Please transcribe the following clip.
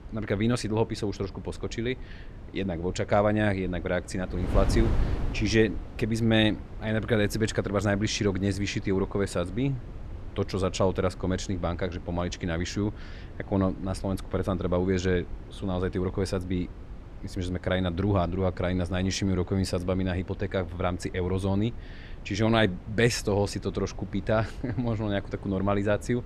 napríklad výnosy dlhopisov už trošku poskočili, jednak v očakávaniach, jednak v reakcii na tú infláciu. Čiže keby sme aj napríklad ECBčka treba z najbližší rok nezvyšiť tie úrokové sadzby, to, čo začalo teraz v komerčných bankách, že pomaličky navyšujú, ako ono na Slovensku predsa treba uvieť, že sú naozaj tie úrokové sadzby... Myslím, že sme krajina druhá, druhá krajina s najnižšími rokovými sadzbami na hypotékach v rámci eurozóny. Čiže ona aj bez toho si to trošku pýta, možno nejakú takú normalizáciu.